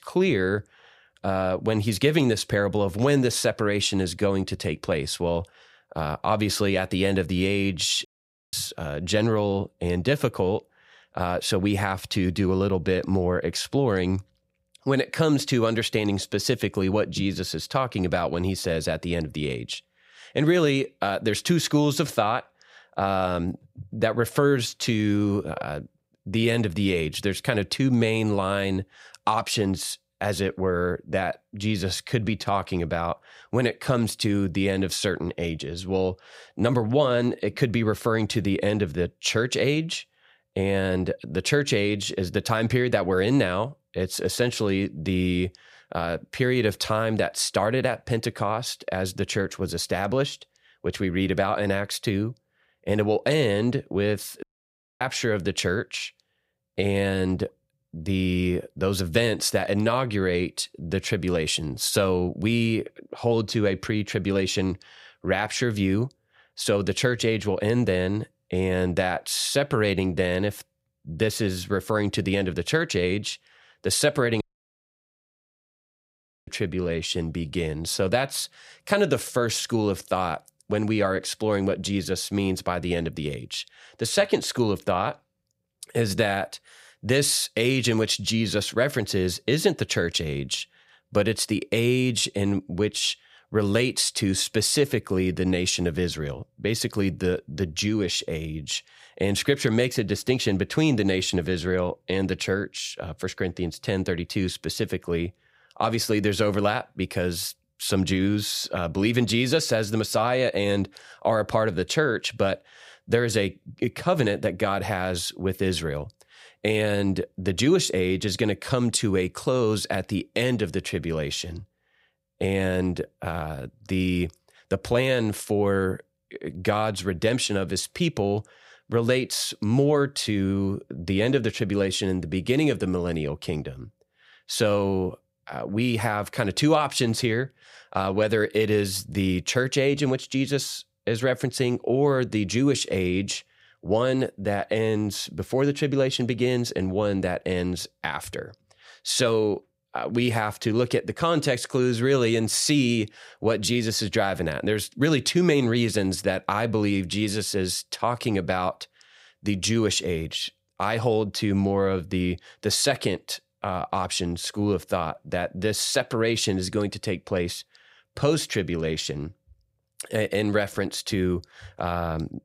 clear uh, when he's giving this parable of when this separation is going to take place. Well, uh, obviously, at the end of the age uh, general and difficult, uh, so we have to do a little bit more exploring when it comes to understanding specifically what Jesus is talking about when he says at the end of the age. And really, uh, there's two schools of thought um, that refers to. Uh, The end of the age. There's kind of two main line options, as it were, that Jesus could be talking about when it comes to the end of certain ages. Well, number one, it could be referring to the end of the church age. And the church age is the time period that we're in now. It's essentially the uh, period of time that started at Pentecost as the church was established, which we read about in Acts 2. And it will end with rapture of the church. And the, those events that inaugurate the tribulation. So we hold to a pre tribulation rapture view. So the church age will end then, and that separating then, if this is referring to the end of the church age, the separating the tribulation begins. So that's kind of the first school of thought when we are exploring what Jesus means by the end of the age. The second school of thought, is that this age in which Jesus references isn't the church age, but it's the age in which relates to specifically the nation of Israel, basically the the Jewish age. And scripture makes a distinction between the nation of Israel and the church, uh, 1 Corinthians 10 32 specifically. Obviously, there's overlap because some Jews uh, believe in Jesus as the Messiah and are a part of the church, but there is a covenant that God has with Israel, and the Jewish age is going to come to a close at the end of the tribulation, and uh, the the plan for God's redemption of His people relates more to the end of the tribulation and the beginning of the millennial kingdom. So uh, we have kind of two options here: uh, whether it is the church age in which Jesus is referencing, or the Jewish age, one that ends before the tribulation begins and one that ends after. So uh, we have to look at the context clues, really, and see what Jesus is driving at. And there's really two main reasons that I believe Jesus is talking about the Jewish age. I hold to more of the, the second uh, option, school of thought, that this separation is going to take place post-tribulation. In reference to um,